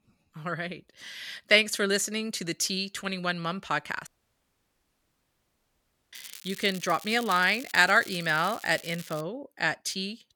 all right thanks for listening to the t21 mom podcast you can drop me a line at our email at info at